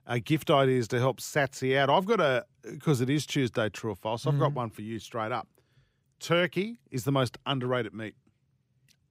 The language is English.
uh gift ideas to help Satsy out? I've got a because it is Tuesday. True or false? I've mm. got one for you straight up. Turkey is the most underrated meat.